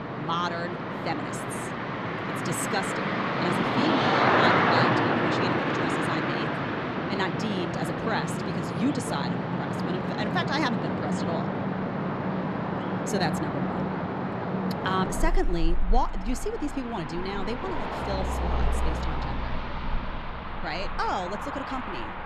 modern feminists it's disgusting and as a female i would like to be appreciated for the choices i make and not deemed as oppressed because you decide i'm impressed when in, fa- and in fact i haven't been oppressed at all so that's number one um, secondly what, do you see what these people want to do now they want to like fill slots based on gender right oh let's look at a company